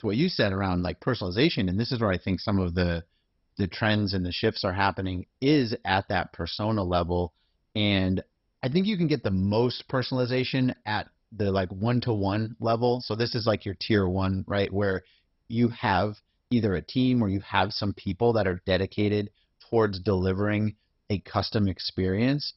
what you said around like personalization and this is where i think some of the the trends and the shifts are happening is at that persona level and i think you can get the most personalization at the like one to one level so this is like your tier 1 right where you have either a team or you have some people that are dedicated towards delivering a custom experience